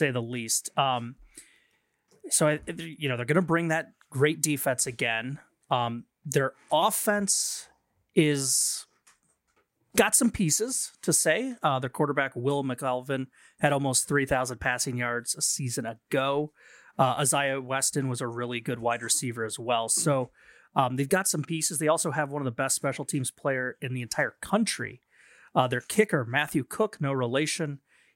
the least. Um, so I, you know they're going to bring that great defense again. Um, their offense is got some pieces to say. Uh, their quarterback Will McAlvin, had almost three thousand passing yards a season ago. Uh, aziah weston was a really good wide receiver as well so um, they've got some pieces they also have one of the best special teams player in the entire country uh, their kicker matthew cook no relation